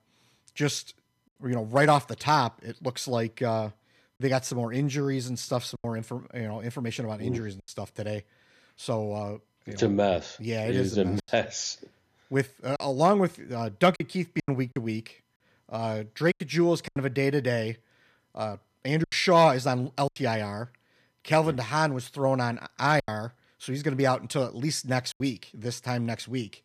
just, you know, right off the top, it looks like, uh, they got some more injuries and stuff, some more info- you know, information about Ooh. injuries and stuff today. So, uh, it's know, a mess. Yeah, it, it is, is a mess. mess. With, uh, along with, uh, Duncan Keith being week to week, uh, Drake Jewel is kind of a day to day, uh, Andrew Shaw is on LTIR. Calvin Dehan was thrown on IR. So he's going to be out until at least next week, this time next week.